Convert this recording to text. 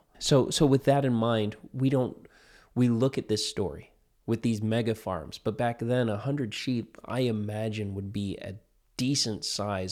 So, so with that in mind, we don't. We look at this story with these mega farms, but back then, a hundred sheep, I imagine, would be a decent